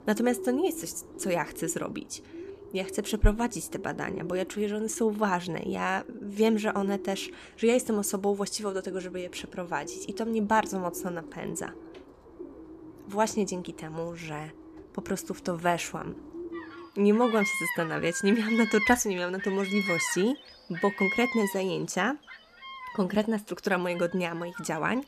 Natomiast to nie jest coś, co ja chcę zrobić. Ja chcę przeprowadzić te badania, bo ja czuję, że one są ważne. Ja wiem, że one też, że ja jestem osobą właściwą do tego, żeby je przeprowadzić. I to mnie bardzo mocno napędza. Właśnie dzięki temu, że po prostu w to weszłam. Nie mogłam się zastanawiać, nie miałam na to czasu, nie miałam na to możliwości, bo konkretne zajęcia, konkretna struktura mojego dnia, moich działań